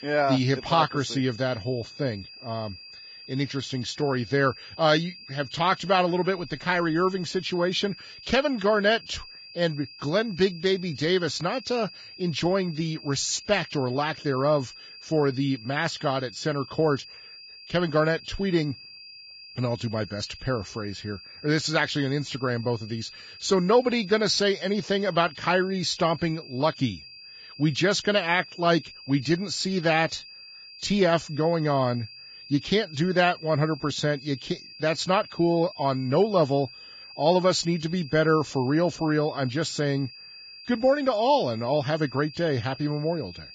hypocrisy of that whole thing. Um, an interesting story there uh, you have talked about a little bit with the Kyrie Irving situation Kevin Garnett and Glenn Big Baby Davis not uh, enjoying the respect or lack thereof for the mascot at Center court Kevin Garnett tweeting and I'll do my best to paraphrase here or this is actually an Instagram both of these so nobody gonna say anything about Kyrie stomping lucky we just gonna act like we didn't see that TF going on. You can't do that 100. You can't. That's not cool on no level. All of us need to be better for real. For real. I'm just saying. Good morning to all, and all have a great day. Happy Memorial Day.